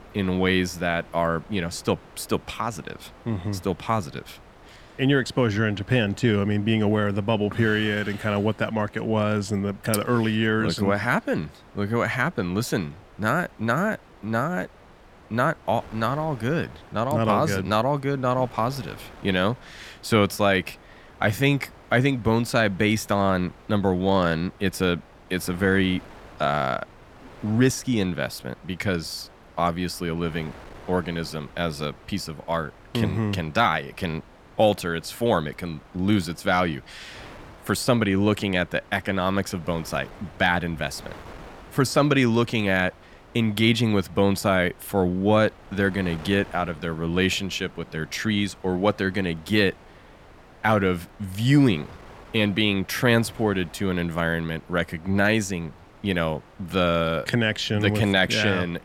in ways that are, you know, still, still positive. Mm-hmm. Still positive. And your exposure in Japan too. I mean, being aware of the bubble period and kind of what that market was, in the kind of early years. Look at and- what happened. Look at what happened. Listen, not not not not all, not all good, not all not positive, all not all good, not all positive. You know, so it's like, I think I think bonsai, based on number one, it's a it's a very uh, risky investment because obviously a living organism as a piece of art can mm-hmm. can die. It can. Alter its form; it can lose its value. For somebody looking at the economics of bonsai, bad investment. For somebody looking at engaging with bonsai for what they're going to get out of their relationship with their trees, or what they're going to get out of viewing and being transported to an environment, recognizing you know the connection, the with, connection,